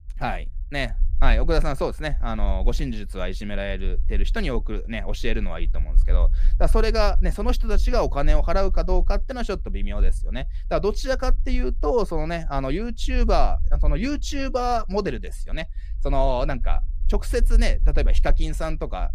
はい。ね。はい。奥田さん、そうですね。あの、ご真実はいじめられてる人に送るね、教えるのはいいと思うんですけど、だそれがね、その人たちがお金を払うかどうかってのはちょっと微妙ですよね。だどちらかっていうと、そのね、あの、YouTuber、その YouTuber モデルですよね。その、なんか、直接ね、例えばヒカキンさんとか